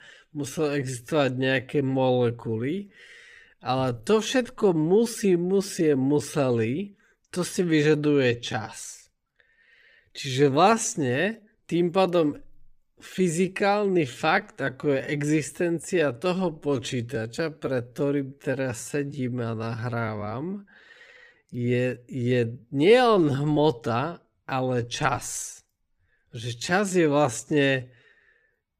museli existovať nejaké molekuly. Ale to všetko musí, musie, museli, to si vyžaduje čas. Čiže vlastne, tým pádom, fyzikálny fakt, ako je existencia toho počítača, pre ktorým teraz sedím a nahrávam, je, je nielen hmota, ale čas. Že čas je vlastne